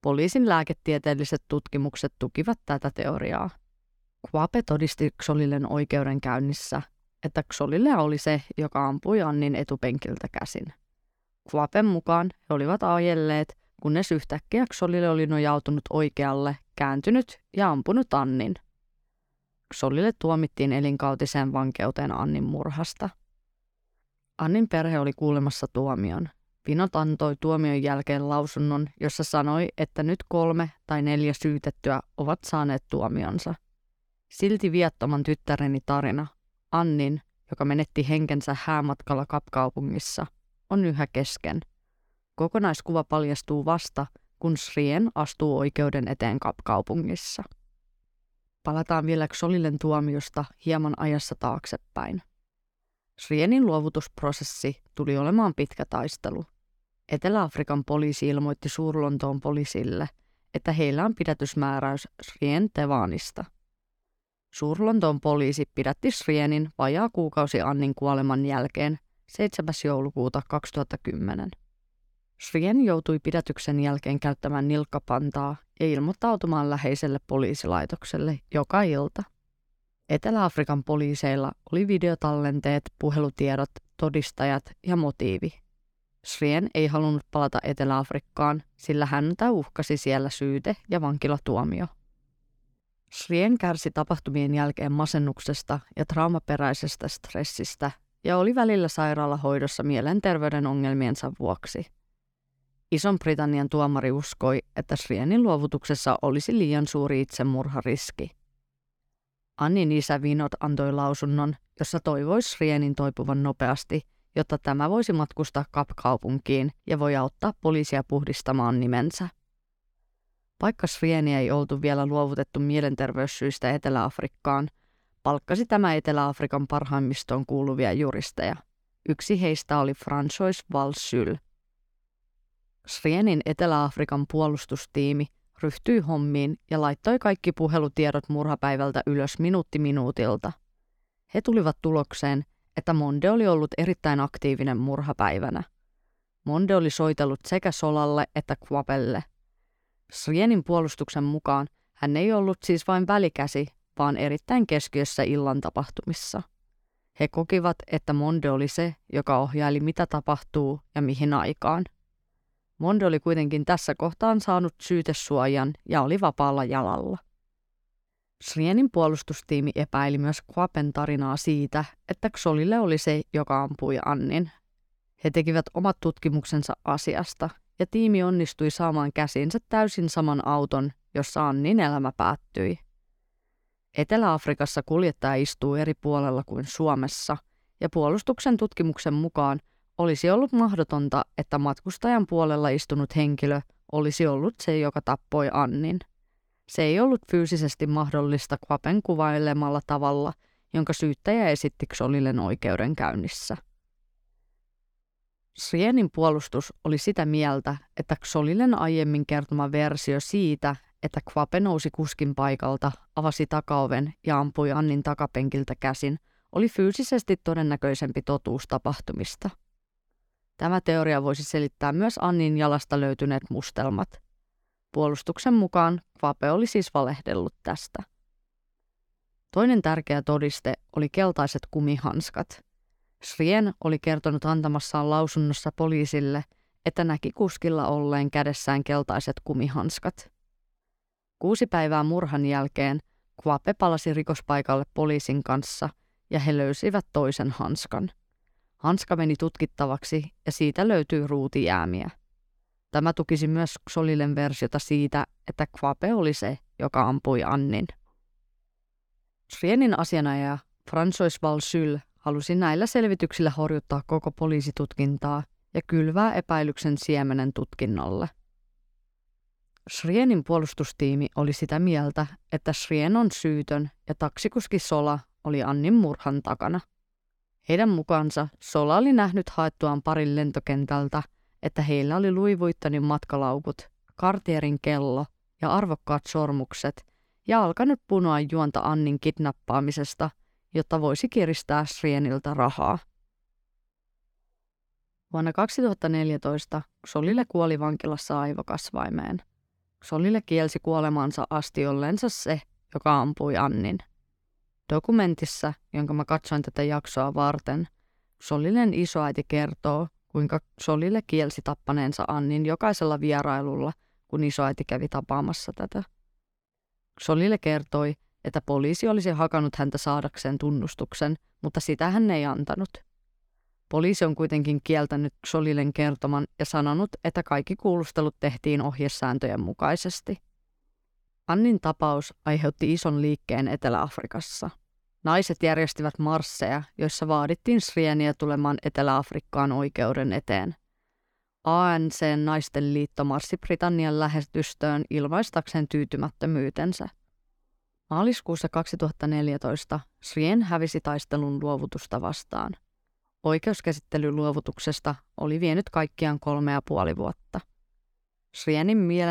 Poliisin lääketieteelliset tutkimukset tukivat tätä teoriaa. Kvape todisti Xolille oikeudenkäynnissä, että Xolille oli se, joka ampui Annin etupenkiltä käsin. Kvapen mukaan he olivat ajelleet, kunnes yhtäkkiä Xolille oli nojautunut oikealle, kääntynyt ja ampunut Annin. Xolille tuomittiin elinkautiseen vankeuteen Annin murhasta. Annin perhe oli kuulemassa tuomion. Kinot antoi tuomion jälkeen lausunnon, jossa sanoi, että nyt kolme tai neljä syytettyä ovat saaneet tuomionsa. Silti viattoman tyttäreni tarina, Annin, joka menetti henkensä häämatkalla kapkaupungissa, on yhä kesken. Kokonaiskuva paljastuu vasta, kun Srien astuu oikeuden eteen kapkaupungissa. Palataan vielä Xolilen tuomiosta hieman ajassa taaksepäin. Srienin luovutusprosessi tuli olemaan pitkä taistelu. Etelä-Afrikan poliisi ilmoitti Suurlontoon poliisille, että heillä on pidätysmääräys Srien Tevaanista. Suurlontoon poliisi pidätti Srienin vajaa kuukausi Annin kuoleman jälkeen 7. joulukuuta 2010. Srien joutui pidätyksen jälkeen käyttämään nilkkapantaa ja ilmoittautumaan läheiselle poliisilaitokselle joka ilta. Etelä-Afrikan poliiseilla oli videotallenteet, puhelutiedot, todistajat ja motiivi, Srien ei halunnut palata Etelä-Afrikkaan, sillä häntä uhkasi siellä syyte ja vankilatuomio. Srien kärsi tapahtumien jälkeen masennuksesta ja traumaperäisestä stressistä ja oli välillä sairaalahoidossa mielenterveyden ongelmiensa vuoksi. Ison Britannian tuomari uskoi, että Srienin luovutuksessa olisi liian suuri itsemurhariski. riski isä Vinot antoi lausunnon, jossa toivoi Srienin toipuvan nopeasti jotta tämä voisi matkustaa kapkaupunkiin ja voi auttaa poliisia puhdistamaan nimensä. Vaikka Srieni ei oltu vielä luovutettu mielenterveyssyistä Etelä-Afrikkaan, palkkasi tämä Etelä-Afrikan parhaimmistoon kuuluvia juristeja. Yksi heistä oli François Valsyl. Srienin Etelä-Afrikan puolustustiimi ryhtyi hommiin ja laittoi kaikki puhelutiedot murhapäivältä ylös minuutti minuutilta. He tulivat tulokseen, että Monde oli ollut erittäin aktiivinen murhapäivänä. Monde oli soitellut sekä Solalle että Kuapelle. Srienin puolustuksen mukaan hän ei ollut siis vain välikäsi, vaan erittäin keskiössä illan tapahtumissa. He kokivat, että Monde oli se, joka ohjaili mitä tapahtuu ja mihin aikaan. Monde oli kuitenkin tässä kohtaan saanut syytessuojan ja oli vapaalla jalalla. Srienin puolustustiimi epäili myös Kuapen tarinaa siitä, että Xolille oli se, joka ampui Annin. He tekivät omat tutkimuksensa asiasta ja tiimi onnistui saamaan käsinsä täysin saman auton, jossa Annin elämä päättyi. Etelä-Afrikassa kuljettaja istuu eri puolella kuin Suomessa, ja puolustuksen tutkimuksen mukaan olisi ollut mahdotonta, että matkustajan puolella istunut henkilö olisi ollut se, joka tappoi Annin. Se ei ollut fyysisesti mahdollista Quapen kuvailemalla tavalla, jonka syyttäjä esitti Xolilen oikeuden käynnissä. Sienin puolustus oli sitä mieltä, että Xolilen aiemmin kertoma versio siitä, että Kwapen nousi kuskin paikalta, avasi takaoven ja ampui Annin takapenkiltä käsin, oli fyysisesti todennäköisempi totuus tapahtumista. Tämä teoria voisi selittää myös Annin jalasta löytyneet mustelmat. Puolustuksen mukaan Vape oli siis valehdellut tästä. Toinen tärkeä todiste oli keltaiset kumihanskat. Srien oli kertonut antamassaan lausunnossa poliisille, että näki kuskilla olleen kädessään keltaiset kumihanskat. Kuusi päivää murhan jälkeen Kvape palasi rikospaikalle poliisin kanssa ja he löysivät toisen hanskan. Hanska meni tutkittavaksi ja siitä löytyi ruutijäämiä. Tämä tukisi myös Solilen versiota siitä, että Kvape oli se, joka ampui Annin. Srienin asianajaja François Valsyl halusi näillä selvityksillä horjuttaa koko poliisitutkintaa ja kylvää epäilyksen siemenen tutkinnolle. Srienin puolustustiimi oli sitä mieltä, että Srien syytön ja taksikuski Sola oli Annin murhan takana. Heidän mukaansa Sola oli nähnyt haettuaan parin lentokentältä että heillä oli luivuittanut matkalaukut, kartierin kello ja arvokkaat sormukset ja alkanut punoa juonta Annin kidnappaamisesta, jotta voisi kiristää Srieniltä rahaa. Vuonna 2014 Solille kuoli vankilassa aivokasvaimeen. Solille kielsi kuolemansa asti ollensa se, joka ampui Annin. Dokumentissa, jonka mä katsoin tätä jaksoa varten, Solilen isoäiti kertoo, kuinka Solille kielsi tappaneensa Annin jokaisella vierailulla, kun isoäiti kävi tapaamassa tätä. Solille kertoi, että poliisi olisi hakanut häntä saadakseen tunnustuksen, mutta sitä hän ei antanut. Poliisi on kuitenkin kieltänyt Solilen kertoman ja sanonut, että kaikki kuulustelut tehtiin ohjesääntöjen mukaisesti. Annin tapaus aiheutti ison liikkeen Etelä-Afrikassa. Naiset järjestivät marsseja, joissa vaadittiin Srieniä tulemaan Etelä-Afrikkaan oikeuden eteen. anc naisten liitto marssi Britannian lähetystöön ilmaistakseen tyytymättömyytensä. Maaliskuussa 2014 Srien hävisi taistelun luovutusta vastaan. Oikeuskäsittely luovutuksesta oli vienyt kaikkiaan kolmea puoli vuotta. Srienin